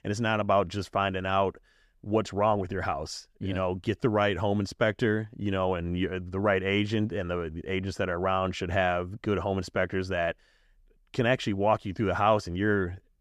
and it's not about just finding out. What's wrong with your house? You yeah. know, get the right home inspector. You know, and you're the right agent, and the agents that are around should have good home inspectors that can actually walk you through the house and you're